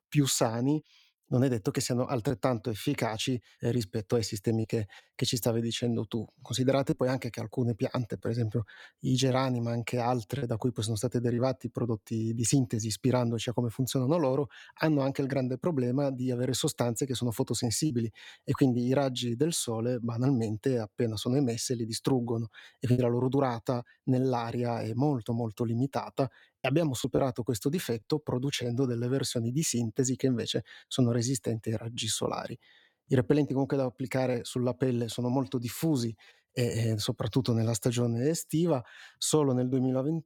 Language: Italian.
più sani. Non è detto che siano altrettanto efficaci rispetto ai sistemi che, che ci stavi dicendo tu. Considerate poi anche che alcune piante, per esempio i gerani, ma anche altre da cui poi sono stati derivati i prodotti di sintesi, ispirandoci a come funzionano loro, hanno anche il grande problema di avere sostanze che sono fotosensibili. E quindi i raggi del sole, banalmente, appena sono emesse, li distruggono e quindi la loro durata nell'aria è molto molto limitata. E abbiamo superato questo difetto producendo delle versioni di sintesi che invece sono resistente ai raggi solari. I repellenti comunque da applicare sulla pelle sono molto diffusi, e, e soprattutto nella stagione estiva. Solo nel